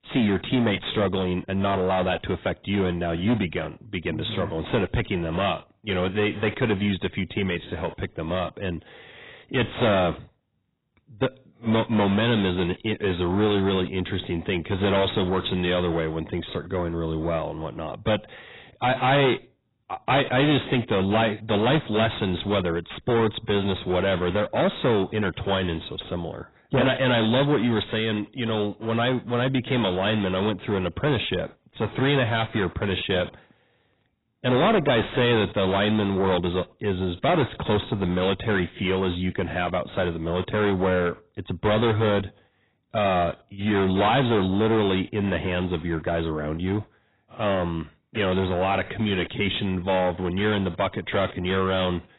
See your teammates struggling and not allow that to affect you, and now you begin begin to struggle. Instead of picking them up, you know they they could have used a few teammates to help pick them up. And it's uh the mo- momentum is an is a really really interesting thing because it also works in the other way when things start going really well and whatnot. But I I I, I just think the life the life lessons whether it's sports, business, whatever they're also intertwined and so similar. Yeah. And, I, and I love what you were saying. You know, when I when I became a lineman, I went through an apprenticeship. It's a three and a half year apprenticeship, and a lot of guys say that the lineman world is a, is about as close to the military feel as you can have outside of the military, where it's a brotherhood. Uh, your lives are literally in the hands of your guys around you. Um, you know, there's a lot of communication involved when you're in the bucket truck and you're around.